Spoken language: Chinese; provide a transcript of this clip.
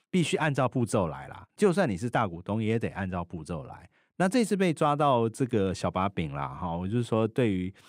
必须按照步骤来啦。就算你是大股东，也得按照步骤来。那这次被抓到这个小把柄啦，哈，我就是说，对于